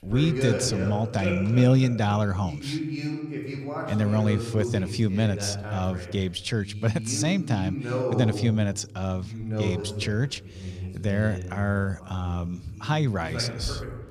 we did some multi-million dollar homes And they're only within a few minutes of Gabe's church. But at the same time, within a few minutes of Gabe's church, there are um, high rises.